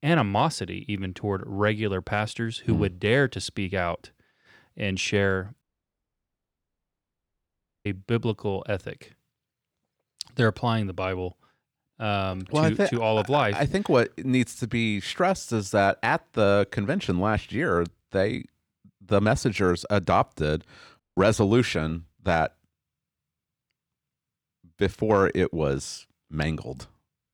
animosity even toward regular pastors who mm-hmm. would dare to speak out. And share a biblical ethic they're applying the Bible um, well, to, th- to all of life I think what needs to be stressed is that at the convention last year they the messengers adopted resolution that before it was mangled